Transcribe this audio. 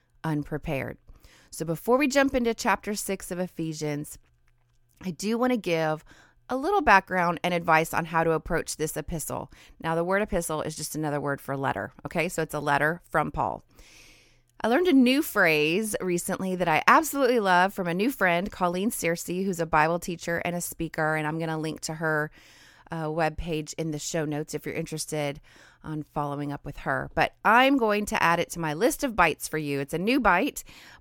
unprepared. So before we jump into chapter six of Ephesians, I do want to give a little background and advice on how to approach this epistle. Now the word epistle is just another word for letter, okay? So it's a letter from Paul. I learned a new phrase recently that I absolutely love from a new friend, Colleen Searcy, who's a Bible teacher and a speaker and I'm going to link to her web uh, webpage in the show notes if you're interested on following up with her. But I'm going to add it to my list of bites for you. It's a new bite.